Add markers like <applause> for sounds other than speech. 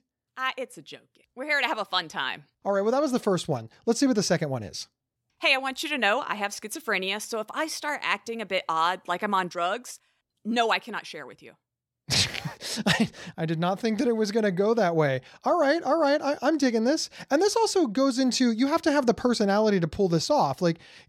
Uh, it's a joke. We're here to have a fun time. All right, well, that was the first one. Let's see what the second one is. Hey, I want you to know I have schizophrenia, so if I start acting a bit odd, like I'm on drugs, no, I cannot share with you. <laughs> I, I did not think that it was going to go that way all right all right I, i'm digging this and this also goes into you have to have the personality to pull this off like